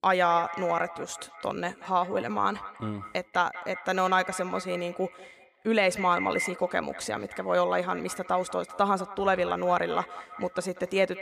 ajaa nuoret just tonne haahuilemaan. Mm. Että, että ne on aika semmoisia... Niinku, Yleismaailmallisia kokemuksia, mitkä voi olla ihan mistä taustoista tahansa tulevilla nuorilla, mutta sitten tietyt